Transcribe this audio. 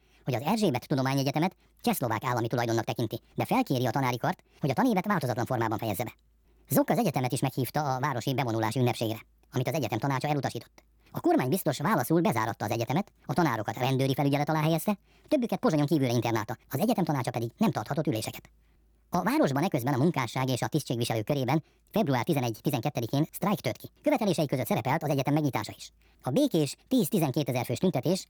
hogy az Erzsébet Tudományegyetemet csehszlovák állami tulajdonnak tekinti, de felkéri a tanári kart, hogy a tanévet változatlan formában fejezze be. Zokka az egyetemet is meghívta a városi bevonulás ünnepségre, amit az egyetem tanácsa elutasított. A kormánybiztos válaszul bezáratta az egyetemet, a tanárokat rendőri felügyelet alá helyezte, többüket pozsonyon kívülre internálta, az egyetem tanácsa pedig nem tarthatott üléseket. A városban eközben a munkásság és a tisztségviselő körében február 11-12-én sztrájk tört ki. Követelései között szerepelt az egyetem megnyitása is. A békés 10-12 ezer fős tüntetés